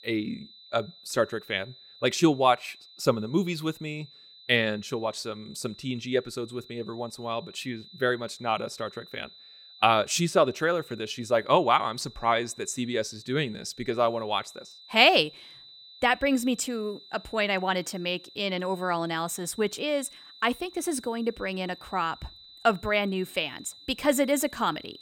a a Star Trek fan, like she'll watch some of the movies with me and she'll watch some some TNG episodes with me every once in a while but she's very much not a Star Trek fan. Uh, she saw the trailer for this. She's like, "Oh wow, I'm surprised that CBS is doing this because I want to watch this." Hey. That brings me to a point I wanted to make in an overall analysis, which is I think this is going to bring in a crop of brand new fans because it is a comedy.